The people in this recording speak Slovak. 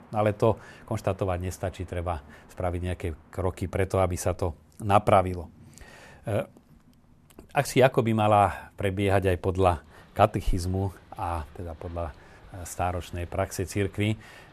No ale to konštatovať nestačí, treba spraviť nejaké kroky preto, aby sa to napravilo. E, ak si ako by mala prebiehať aj podľa katechizmu a teda podľa stáročnej praxe církvy,